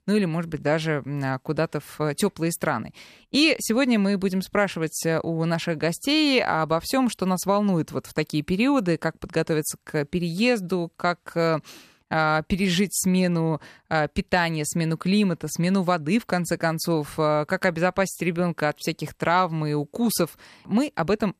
ну или может быть даже куда то в теплые страны и сегодня мы будем спрашивать у наших гостей обо всем что нас волнует вот в такие периоды как подготовиться к переезду как Пережить смену. Питание, смену климата, смену воды в конце концов как обезопасить ребенка от всяких травм и укусов. Мы об этом